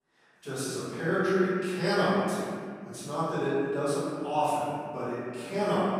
just as a pear tree cannot, it's not that it doesn't often, but it cannot